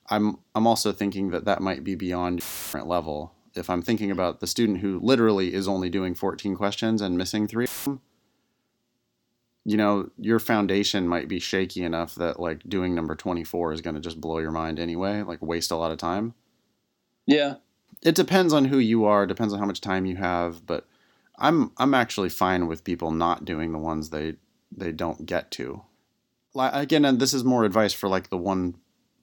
i'm i'm also thinking that that might be beyond current level if i'm thinking about the student who literally is only doing 14 questions and missing three them you know, your foundation might be shaky enough that like doing number twenty four is gonna just blow your mind anyway, like waste a lot of time. Yeah. It depends on who you are, depends on how much time you have, but I'm I'm actually fine with people not doing the ones they they don't get to. Like again, and this is more advice for like the one